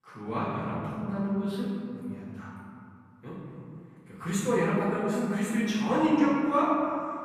그와 연합한다는 것을 의미한다. 그리스도와 연합한다는 것은 그리스도의 전 인격과